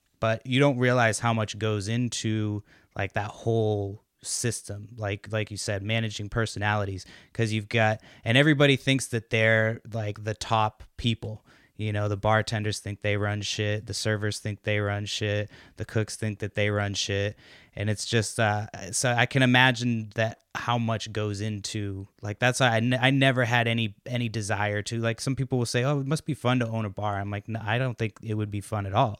but you don't realize how much goes into like that whole system, like like you said, managing personalities because you've got and everybody thinks that they're like the top people you know, the bartenders think they run shit, the servers think they run shit, the cooks think that they run shit. and it's just, uh, so i can imagine that how much goes into, like that's why I, n- I never had any any desire to, like some people will say, oh, it must be fun to own a bar. i'm like, no, i don't think it would be fun at all.